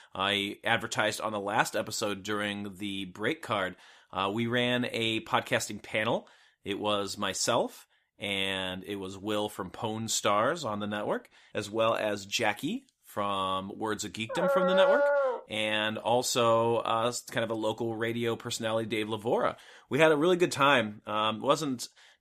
I advertised on the last episode during the break card. Uh, we ran a podcasting panel it was myself and it was will from pone stars on the network as well as jackie from words of geekdom from the network and also us, kind of a local radio personality dave lavora we had a really good time um, it wasn't